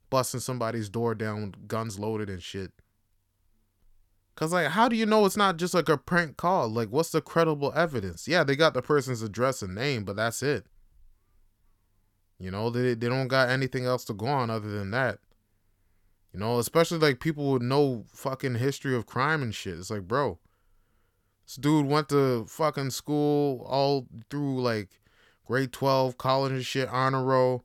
busting somebody's door down with guns loaded and shit. Because, like, how do you know it's not just, like, a prank call? Like, what's the credible evidence? Yeah, they got the person's address and name, but that's it. You know, they, they don't got anything else to go on other than that. You know, especially, like, people with no fucking history of crime and shit. It's like, bro. This dude went to fucking school all through like grade twelve, college and shit, honor roll,